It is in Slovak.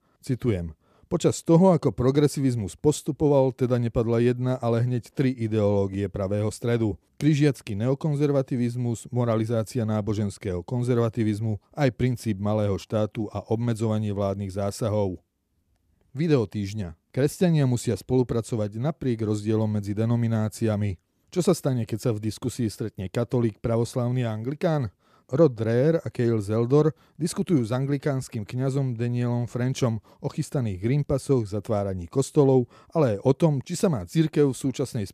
citujem, Počas toho, ako progresivizmus postupoval, teda nepadla jedna, ale hneď tri ideológie pravého stredu. Križiacký neokonzervativizmus, moralizácia náboženského konzervativizmu, aj princíp malého štátu a obmedzovanie vládnych zásahov. Video týždňa. Kresťania musia spolupracovať napriek rozdielom medzi denomináciami. Čo sa stane, keď sa v diskusii stretne katolík, pravoslavný a anglikán? Rod Rear a Cale Zeldor diskutujú s anglikánskym kňazom Danielom Frenchom o chystaných grimpasoch, zatváraní kostolov, ale aj o tom, či sa má církev v súčasnej